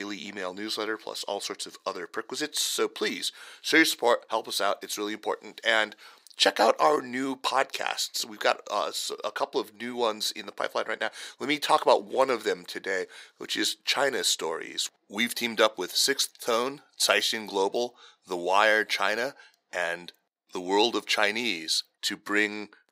email newsletter plus all sorts of other perquisites. So please show your support, help us out. It's really important and check out our new podcasts. We've got uh, a couple of new ones in the pipeline right now. Let me talk about one of them today, which is China Stories. We've teamed up with Sixth Tone, Caixin Global, The Wire China, and The World of Chinese to bring